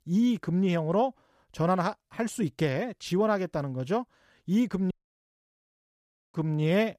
이 금리형으로 전환할 수 있게 지원하겠다는 거죠. 이 금리는 변동금리의